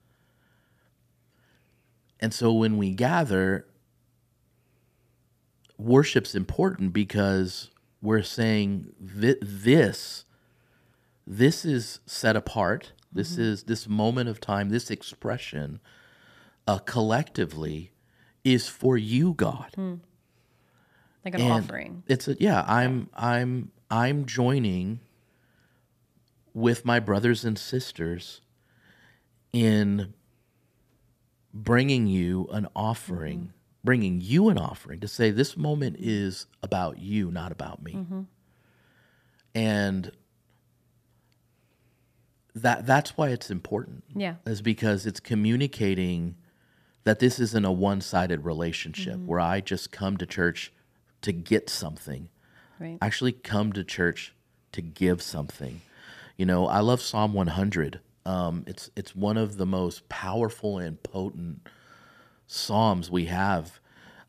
and so when we gather worship's important because we're saying this this is set apart mm-hmm. this is this moment of time this expression uh, collectively is for you god mm-hmm. like an and offering it's a yeah i'm i'm i'm joining with my brothers and sisters, in bringing you an offering, mm-hmm. bringing you an offering to say, "This moment is about you, not about me." Mm-hmm. And that, that's why it's important, yeah, is because it's communicating that this isn't a one-sided relationship mm-hmm. where I just come to church to get something, right. I actually come to church to give something. You know, I love Psalm 100. Um, It's it's one of the most powerful and potent psalms we have.